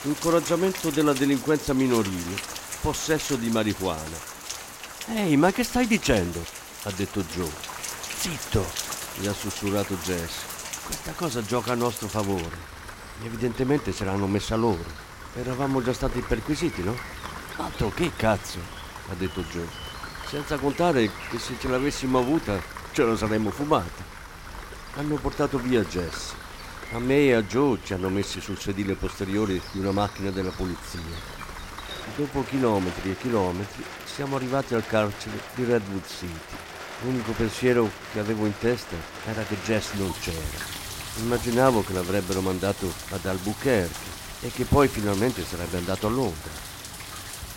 incoraggiamento della delinquenza minorile, possesso di marijuana. Ehi, ma che stai dicendo? ha detto Joe. Zitto, gli ha sussurrato Jesse. Questa cosa gioca a nostro favore. Evidentemente ce l'hanno messa loro. Eravamo già stati perquisiti, no? Altro che cazzo, ha detto Joe. Senza contare che se ce l'avessimo avuta ce la saremmo fumata. Hanno portato via Jess. A me e a Joe ci hanno messi sul sedile posteriore di una macchina della polizia. Dopo chilometri e chilometri siamo arrivati al carcere di Redwood City. L'unico pensiero che avevo in testa era che Jess non c'era. Immaginavo che l'avrebbero mandato ad Albuquerque e che poi finalmente sarebbe andato a Londra.